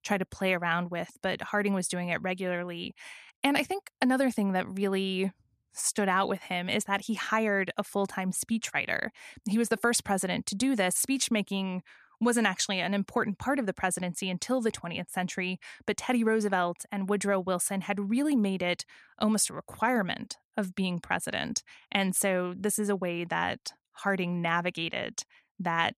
try to play around with, but Harding was doing it regularly. And I think another thing that really stood out with him is that he hired a full-time speechwriter. He was the first president to do this. Speechmaking wasn't actually an important part of the presidency until the 20th century, but Teddy Roosevelt and Woodrow Wilson had really made it almost a requirement of being president. And so this is a way that Harding navigated that